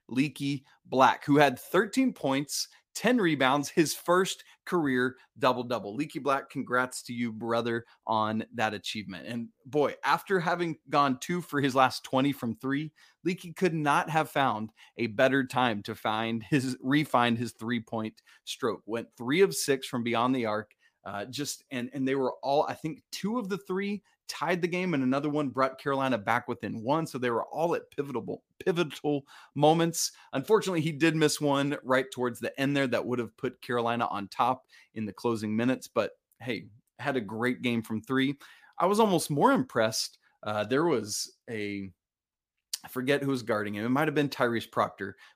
Leaky Black, who had 13 points, 10 rebounds, his first career double-double. Leaky Black, congrats to you, brother, on that achievement. And boy, after having gone two for his last 20 from three, Leaky could not have found a better time to find his refine his three-point stroke. Went three of six from beyond the arc, uh, just and and they were all. I think two of the three. Tied the game, and another one brought Carolina back within one. So they were all at pivotal pivotal moments. Unfortunately, he did miss one right towards the end there that would have put Carolina on top in the closing minutes. But hey, had a great game from three. I was almost more impressed. Uh, there was a, I forget who was guarding him. It might have been Tyrese Proctor,